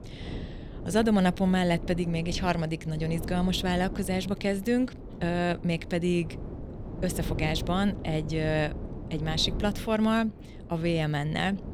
Az Adom a Napon mellett pedig még egy harmadik nagyon izgalmas vállalkozásba kezdünk, még pedig összefogásban egy, egy másik platformmal, a VMN-nel.